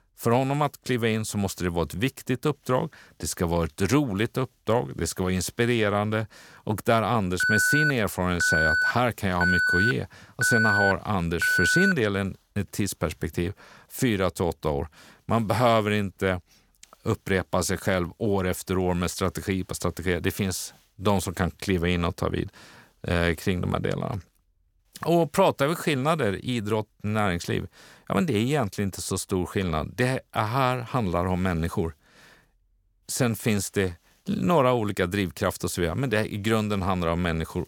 för honom att kliva in så måste det vara ett viktigt uppdrag. Det ska vara ett roligt uppdrag. Det ska vara inspirerande och där Anders med sin erfarenhet säger att här kan jag ha mycket att ge. Och sen har Anders för sin del ett tidsperspektiv 4 till 8 år. Man behöver inte upprepa sig själv år efter år med strategi på strategi. Det finns de som kan kliva in och ta vid eh, kring de här delarna. Och pratar vi skillnader idrott näringsliv. Ja, men det är egentligen inte så stor skillnad. Det här handlar om människor. Sen finns det några olika drivkrafter, så vidare, men det i grunden handlar det om människor